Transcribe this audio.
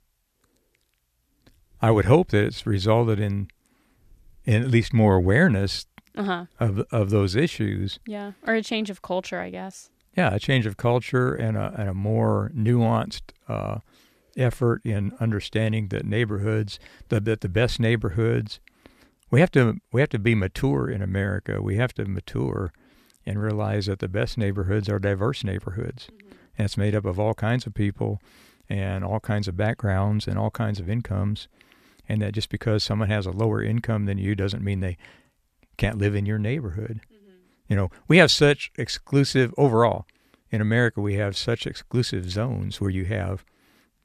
i would hope that it's resulted in in at least more awareness uh-huh. of of those issues yeah or a change of culture i guess yeah a change of culture and a, and a more nuanced uh effort in understanding that neighborhoods the, that the best neighborhoods we have to we have to be mature in america we have to mature and realize that the best neighborhoods are diverse neighborhoods mm-hmm. and it's made up of all kinds of people and all kinds of backgrounds and all kinds of incomes and that just because someone has a lower income than you doesn't mean they can't live in your neighborhood mm-hmm. you know we have such exclusive overall in America we have such exclusive zones where you have